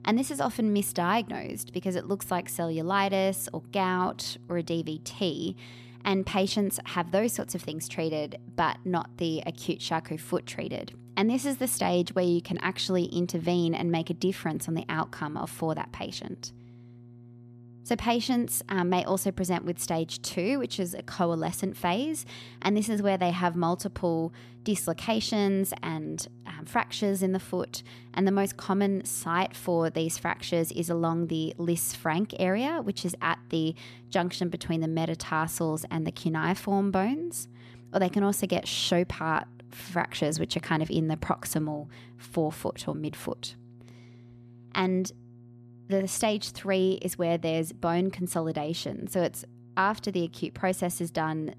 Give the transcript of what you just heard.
And this is often misdiagnosed because it looks like cellulitis or gout or a DVT. And patients have those sorts of things treated, but not the acute shaku foot treated. And this is the stage where you can actually intervene and make a difference on the outcome of for that patient. So patients um, may also present with stage 2, which is a coalescent phase, and this is where they have multiple dislocations and um, fractures in the foot, and the most common site for these fractures is along the Lisfranc area, which is at the junction between the metatarsals and the cuneiform bones, or they can also get Chopart fractures, which are kind of in the proximal forefoot or midfoot. And the stage three is where there's bone consolidation. So it's after the acute process is done,